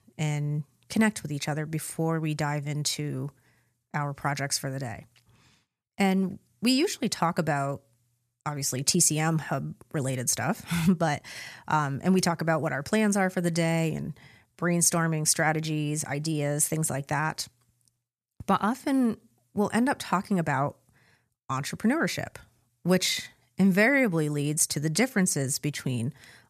and connect with each other before we dive into our projects for the day. And we usually talk about Obviously, TCM hub related stuff, but, um, and we talk about what our plans are for the day and brainstorming strategies, ideas, things like that. But often we'll end up talking about entrepreneurship, which invariably leads to the differences between